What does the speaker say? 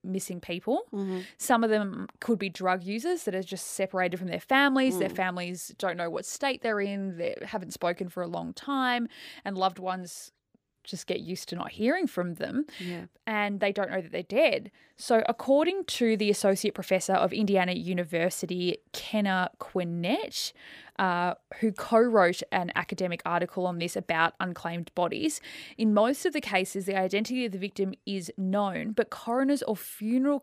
missing people. Mm-hmm. Some of them could be drug users that are just separated from their families. Mm. Their families don't know what state they're in, they haven't spoken for a long time, and loved ones just get used to not hearing from them yeah. and they don't know that they're dead so according to the associate professor of indiana university kenna quinette uh, who co-wrote an academic article on this about unclaimed bodies in most of the cases the identity of the victim is known but coroners or funeral